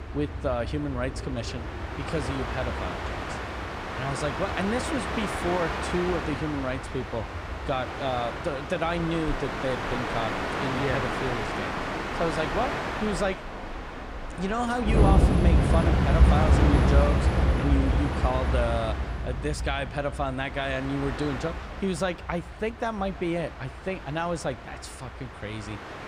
with the uh, human rights commission because of your pedophile jokes," and I was like, "What?" And this was before two of the human rights people got uh th- that I knew that they had been caught in yeah. pedophilia scandals. So I was like, "What?" He was like, you know how you often make fun of pedophiles in your jokes, and you you called uh, uh, this guy a pedophile and that guy, and you were doing jokes? To- he was like, "I think that might be it." I think, and I was like, "That's fucking crazy.